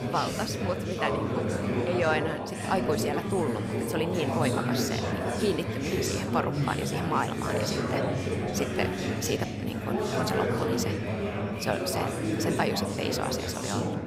valtas, mutta mitä niinku, ei ole enää sitten aikuisiellä tullut, mutta se oli niin voimakas se niinku kiinnittyminen siihen porukkaan ja siihen maailmaan ja sitten, sitten siitä, niin kun, kun se loppui, niin se, se, se sen tajuus, että miten iso asia se oli ollut.